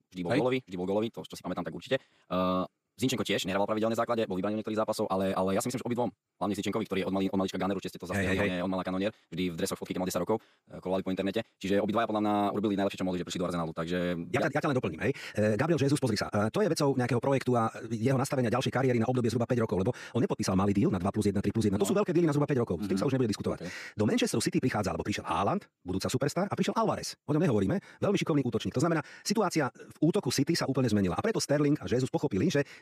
Vždy bol golový, vždy bol golový, to čo si pamätám tak určite. Uh, Zinčenko tiež nehrával pravidelne v základe, bol vybraný do niektorých zápasov, ale, ale ja si myslím, že obidvom, hlavne Zinčenkovi, ktorý je od, mali, od malička Gunneru, či ste to za hey, hey, hey. on je on mala kanonier, vždy v dresoch fotky, keď mal 10 rokov, kolovali po internete. Čiže obidvaja podľa mňa urobili najlepšie, čo mohli, že prišli do Arsenalu. Ja, ja... ja ťa len doplním, hej? Gabriel Jesus, pozri sa. To je vecou nejakého projektu a jeho nastavenia ďalšej kariéry na obdobie zhruba 5 rokov, lebo on nepodpísal malý díl na 2 plus 1, 3 plus 1. No. To sú veľké díly na zhruba 5 rokov. Mm-hmm. S tým sa už nebude diskutovať. Okay. Do Manchesteru City prichádza, lebo prišiel Haaland, budúca superstar, a prišiel Alvarez. O ňom nehovoríme. Veľmi šikovný útočník. To znamená, situácia v útoku City sa úplne zmenila. A preto Sterling a Jesus pochopili, že